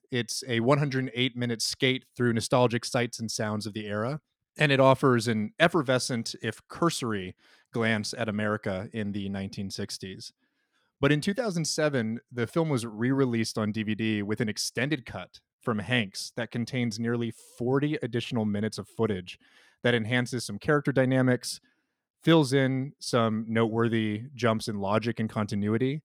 It's a 108 minute skate through nostalgic sights and sounds of the era, and it offers an effervescent, if cursory, glance at America in the 1960s. But in 2007, the film was re released on DVD with an extended cut from Hanks that contains nearly 40 additional minutes of footage that enhances some character dynamics. Fills in some noteworthy jumps in logic and continuity.